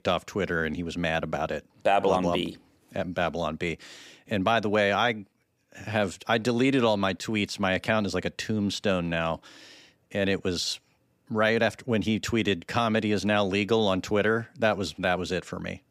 off Twitter, and he was mad about it. Babylon B, at Babylon B, and by the way, I have I deleted all my tweets. My account is like a tombstone now, and it was. Right after when he tweeted comedy is now legal on Twitter, that was that was it for me.